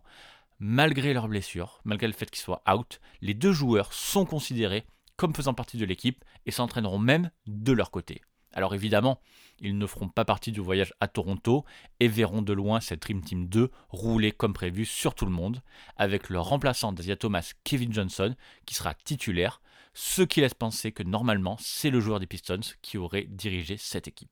Malgré leurs blessures, malgré le fait qu'ils soient out, les deux joueurs sont considérés comme faisant partie de l'équipe et s'entraîneront même de leur côté. Alors évidemment, ils ne feront pas partie du voyage à Toronto et verront de loin cette Dream Team 2 rouler comme prévu sur tout le monde, avec le remplaçant d'Asia Thomas, Kevin Johnson, qui sera titulaire. Ce qui laisse penser que normalement c'est le joueur des Pistons qui aurait dirigé cette